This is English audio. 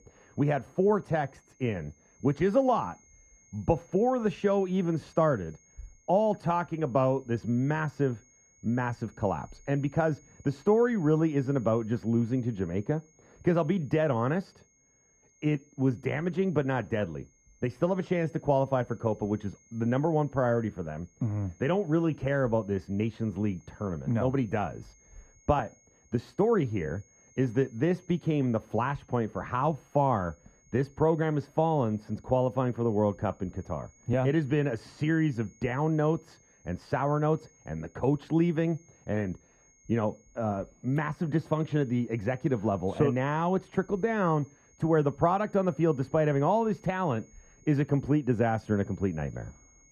We had four texts in, which is a lot, before the show even started, all talking about this massive, massive collapse. And because the story really isn't about just losing to Jamaica, because I'll be dead honest it was damaging but not deadly they still have a chance to qualify for copa which is the number 1 priority for them mm-hmm. they don't really care about this nations league tournament no. nobody does but the story here is that this became the flashpoint for how far this program has fallen since qualifying for the world cup in qatar yeah. it has been a series of down notes and sour notes and the coach leaving and you know uh, massive dysfunction at the executive level so, and now it's trickled down to where the product on the field despite having all this talent is a complete disaster and a complete nightmare